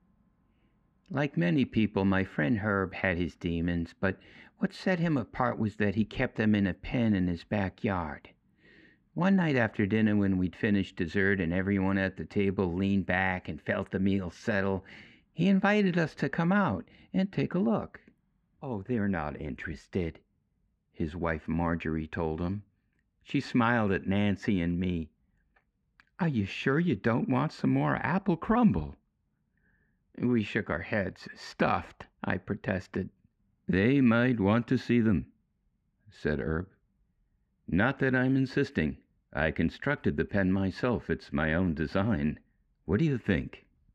Like many people my friend Herb had his demons but what set him apart was that he kept them in a pen in his backyard. One night after dinner when we'd finished dessert and everyone at the table leaned back and felt the meal settle, he invited us to come out and take a look. "Oh, they're not interested," his wife Marjorie told him. She smiled at Nancy and me. "Are you sure you don't want some more apple crumble?" We shook our heads, stuffed, I protested. "They might want to see them," said Herb. "Not that I'm insisting." I constructed the pen myself. It's my own design. What do you think?